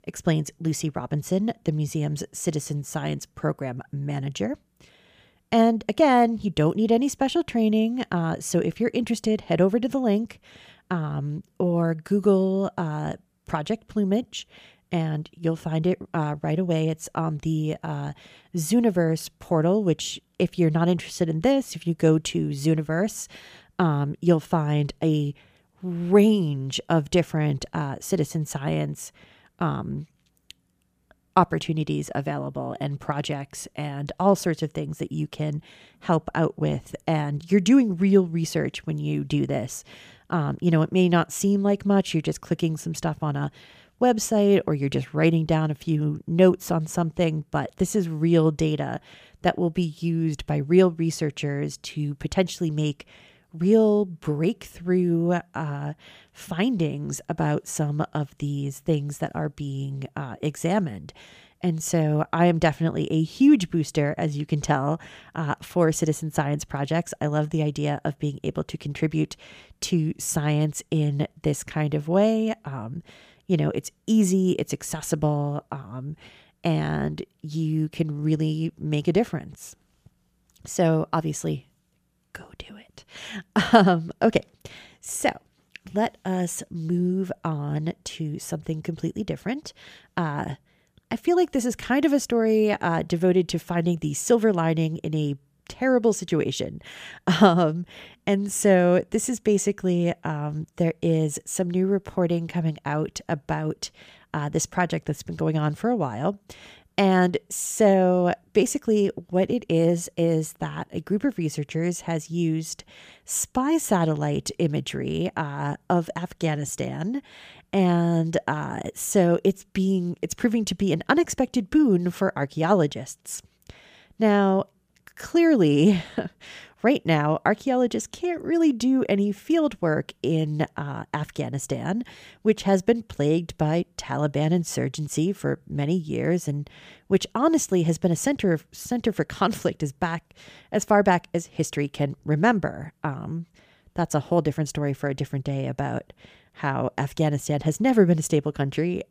explains Lucy Robinson, the museum's citizen science program manager. And again, you don't need any special training, uh, so if you're interested, head over to the link um, or Google uh, Project Plumage. And you'll find it uh, right away. It's on the uh, Zooniverse portal, which, if you're not interested in this, if you go to Zooniverse, um, you'll find a range of different uh, citizen science um, opportunities available and projects and all sorts of things that you can help out with. And you're doing real research when you do this. Um, you know, it may not seem like much, you're just clicking some stuff on a Website, or you're just writing down a few notes on something, but this is real data that will be used by real researchers to potentially make real breakthrough uh, findings about some of these things that are being uh, examined. And so I am definitely a huge booster, as you can tell, uh, for citizen science projects. I love the idea of being able to contribute to science in this kind of way. Um, you know, it's easy, it's accessible, um, and you can really make a difference. So, obviously, go do it. Um, Okay, so let us move on to something completely different. Uh, I feel like this is kind of a story uh, devoted to finding the silver lining in a Terrible situation, um, and so this is basically um, there is some new reporting coming out about uh, this project that's been going on for a while, and so basically what it is is that a group of researchers has used spy satellite imagery uh, of Afghanistan, and uh, so it's being it's proving to be an unexpected boon for archaeologists now. Clearly, right now, archaeologists can't really do any field work in uh, Afghanistan, which has been plagued by Taliban insurgency for many years, and which honestly has been a center of center for conflict as back as far back as history can remember. Um, that's a whole different story for a different day about how Afghanistan has never been a stable country,